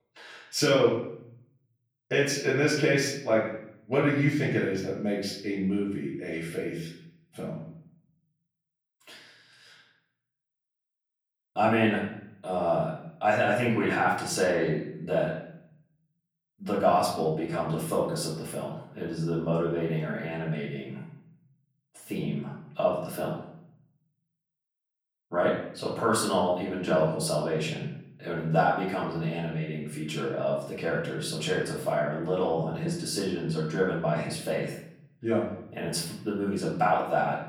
so, it's in this case, like what do you think it is that makes a movie a faith film? I mean, uh I, th- I think we'd have to say that the gospel becomes a focus of the film it is the motivating or animating theme of the film right so personal evangelical salvation and that becomes an animating feature of the characters so chariots of fire little and his decisions are driven by his faith yeah and it's the movies about that